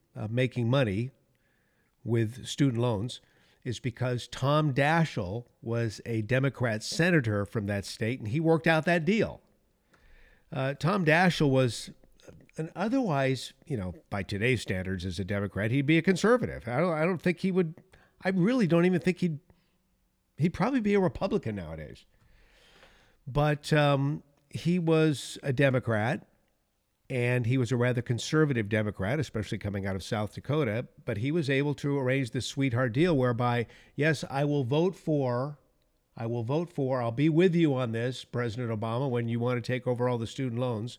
making money with student loans is because Tom Daschle was a Democrat senator from that state and he worked out that deal. Uh, Tom Daschle was and otherwise, you know, by today's standards as a democrat, he'd be a conservative. I don't, I don't think he would. i really don't even think he'd. he'd probably be a republican nowadays. but um, he was a democrat, and he was a rather conservative democrat, especially coming out of south dakota. but he was able to arrange this sweetheart deal whereby, yes, i will vote for, i will vote for, i'll be with you on this, president obama, when you want to take over all the student loans.